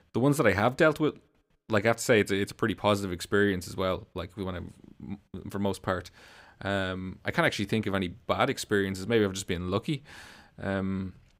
the ones that I have dealt with, like I would say, it's a, it's a pretty positive experience as well. Like we want to, for most part, um, I can't actually think of any bad experiences. Maybe I've just been lucky, um,